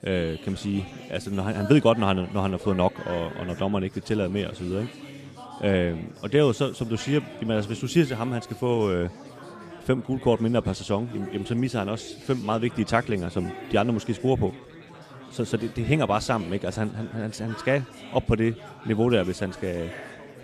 kan man sige, altså når han, han ved godt, når han når har fået nok, og, og når dommerne ikke vil tillade mere, og så videre. Og derudover, så, som du siger, jamen, altså, hvis du siger til ham, at han skal få fem guldkort mindre per sæson, jamen så misser han også fem meget vigtige taklinger, som de andre måske scorer på. Så, så det, det hænger bare sammen, ikke? Altså han, han, han skal op på det niveau der, hvis han skal